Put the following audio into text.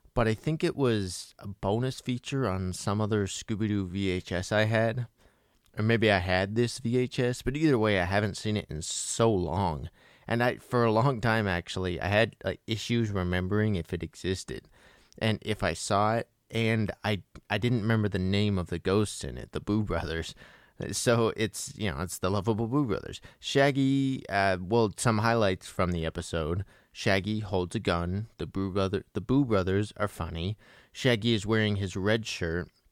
but I think it was a bonus feature on some other Scooby Doo VHS I had. Or maybe I had this VHS, but either way, I haven't seen it in so long. And I, for a long time, actually, I had uh, issues remembering if it existed, and if I saw it, and I, I didn't remember the name of the ghosts in it, the Boo Brothers. So it's you know it's the lovable Boo Brothers. Shaggy, uh, well, some highlights from the episode: Shaggy holds a gun. The Boo Brother, the Boo Brothers are funny. Shaggy is wearing his red shirt,